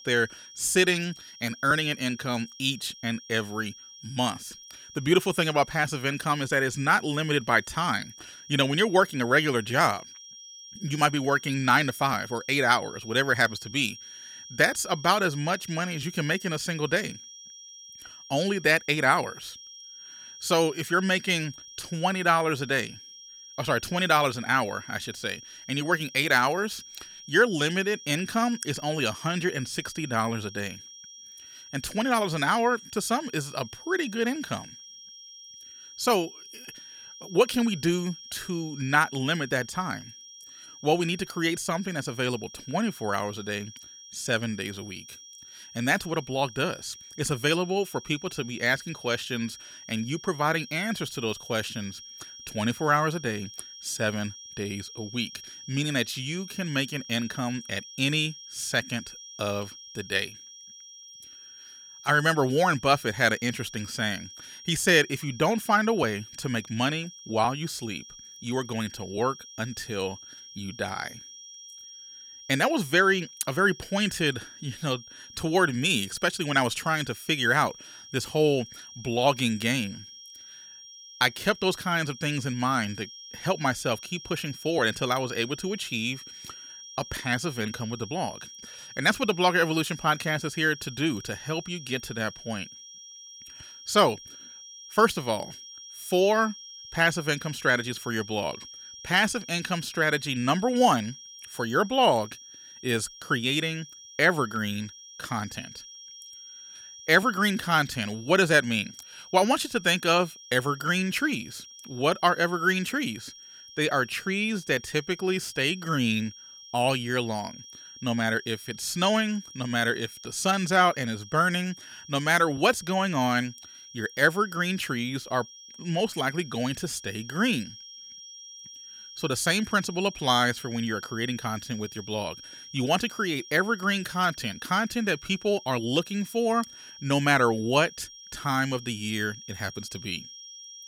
there sitting and earning an income each and every month. The beautiful thing about passive income is that it's not limited by time. You know, when you're working a regular job, you might be working nine to five or eight hours, whatever it happens to be. That's about as much money as you can make in a single day, only that eight hours. So, if you're making $20 a day, i oh, sorry, $20 an hour, I should say, and you're working eight hours, your limited income is only $160 a day. And $20 an hour to some is a pretty good income. So, what can we do to not limit that time? Well, we need to create something that's available 24 hours a day, seven days a week. And that's what a blog does. It's available for people to be asking questions and you providing answers to those questions 24 hours a day, seven days a week. Meaning that you can make an income at any second of the day. I remember Warren Buffett had an interesting saying. He said, If you don't find a way to make money while you sleep, you are going to work until you die and that was very a very pointed you know toward me especially when i was trying to figure out this whole blogging game i kept those kinds of things in mind to help myself keep pushing forward until i was able to achieve a passive income with the blog and that's what the blogger evolution podcast is here to do to help you get to that point so first of all for Passive income strategies for your blog. Passive income strategy number one for your blog is creating evergreen content. Evergreen content, what does that mean? Well, I want you to think of evergreen trees. What are evergreen trees? They are trees that typically stay green all year long. No matter if it's snowing, no matter if the sun's out and is burning, no matter what's going on, your evergreen trees are. Most likely going to stay green. So, the same principle applies for when you're creating content with your blog. You want to create evergreen content, content that people are looking for no matter what time of the year it happens to be.